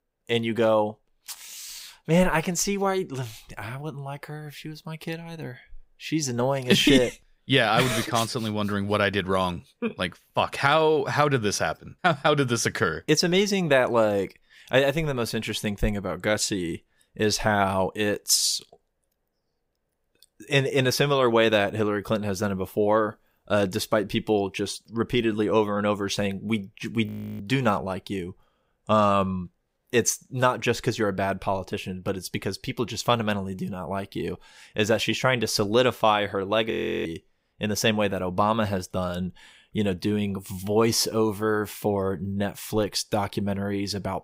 and you go Man, I can see why you, I wouldn't like her if she was my kid either. She's annoying as shit. yeah, I would be constantly wondering what I did wrong. like, fuck. How how did this happen? How how did this occur? It's amazing that like I, I think the most interesting thing about Gussie is how it's in in a similar way that Hillary Clinton has done it before, uh, despite people just repeatedly over and over saying we we do not like you, um, it's not just because you're a bad politician, but it's because people just fundamentally do not like you. Is that she's trying to solidify her legacy in the same way that Obama has done, you know, doing voiceover for Netflix documentaries